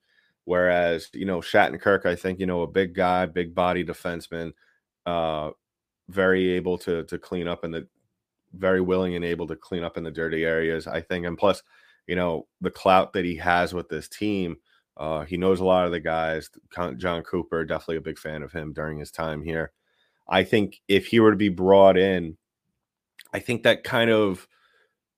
Whereas you know Shattenkirk, I think you know a big guy, big body defenseman, uh, very able to to clean up in the very willing and able to clean up in the dirty areas. I think, and plus you know the clout that he has with this team. Uh, he knows a lot of the guys john cooper definitely a big fan of him during his time here i think if he were to be brought in i think that kind of